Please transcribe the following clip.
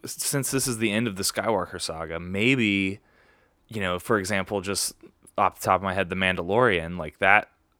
since this is the end of the skywalker saga maybe you know for example just off the top of my head the mandalorian like that